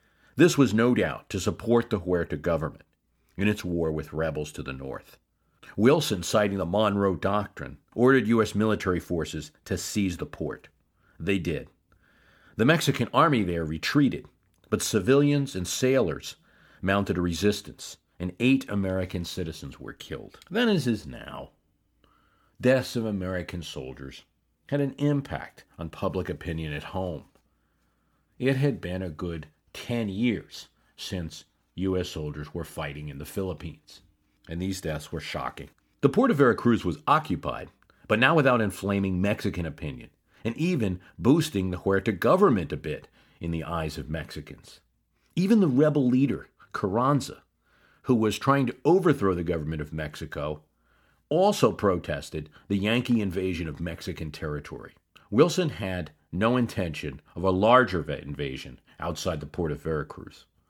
This was no doubt to support the Huerta government in its war with rebels to the north. Wilson, citing the Monroe Doctrine, ordered U.S. military forces to seize the port. They did. The Mexican army there retreated, but civilians and sailors mounted a resistance. And eight American citizens were killed. Then as is now, deaths of American soldiers had an impact on public opinion at home. It had been a good ten years since U.S. soldiers were fighting in the Philippines, and these deaths were shocking. The port of Veracruz was occupied, but now without inflaming Mexican opinion and even boosting the Huerta government a bit in the eyes of Mexicans. Even the rebel leader Carranza. Who was trying to overthrow the government of Mexico also protested the Yankee invasion of Mexican territory. Wilson had no intention of a larger invasion outside the port of Veracruz,